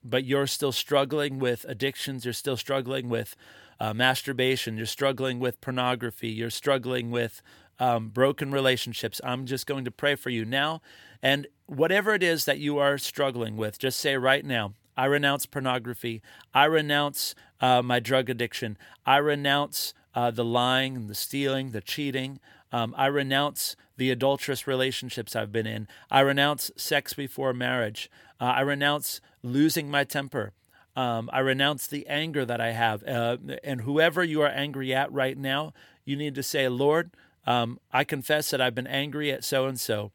but you're still struggling with addictions, you're still struggling with uh, masturbation, you're struggling with pornography, you're struggling with um, broken relationships, I'm just going to pray for you now. And whatever it is that you are struggling with, just say right now i renounce pornography i renounce uh, my drug addiction i renounce uh, the lying and the stealing the cheating um, i renounce the adulterous relationships i've been in i renounce sex before marriage uh, i renounce losing my temper um, i renounce the anger that i have uh, and whoever you are angry at right now you need to say lord um, i confess that i've been angry at so and so